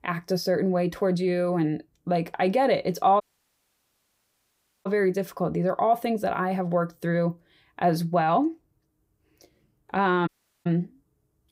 act a certain way towards you and like i get it it's all very difficult these are all things that i have worked through as well um